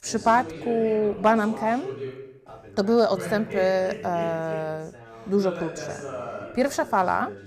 przypadku Banamkem to były odstępy e, dużo krótsze. Pierwsza fala